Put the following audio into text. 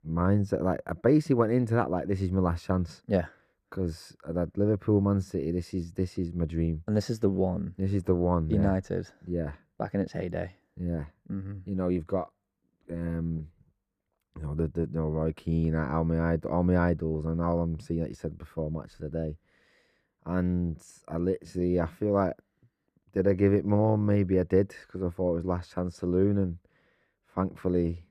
mindset like i basically went into that like this is my last chance yeah because that liverpool man city this is this is my dream and this is the one this is the one united yeah, yeah. back in its heyday yeah mm-hmm. you know you've got um you know the the the you know, all my all my idols and all i'm seeing like you said before match of the day and I literally, I feel like, did I give it more? Maybe I did, because I thought it was last chance saloon, and thankfully